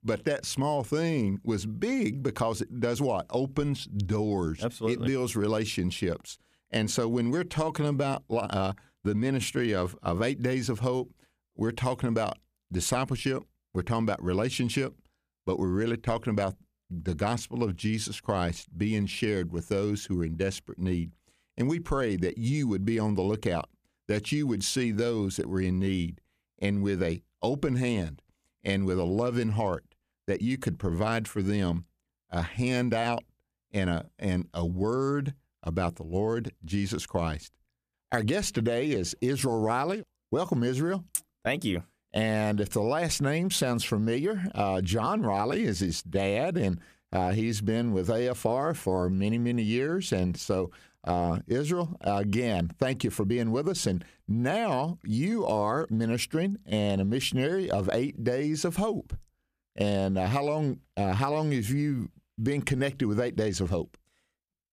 but that small thing was big because it does what opens doors. Absolutely, it builds relationships, and so when we're talking about uh, the ministry of, of eight days of hope, we're talking about discipleship we're talking about relationship but we're really talking about the gospel of Jesus Christ being shared with those who are in desperate need and we pray that you would be on the lookout that you would see those that were in need and with a open hand and with a loving heart that you could provide for them a handout and a and a word about the Lord Jesus Christ our guest today is Israel Riley welcome Israel thank you and if the last name sounds familiar, uh, John Riley is his dad, and uh, he's been with AFR for many, many years. And so uh, Israel, again, thank you for being with us. And now you are ministering and a missionary of eight days of hope. And uh, how long uh, how long have you been connected with eight days of Hope?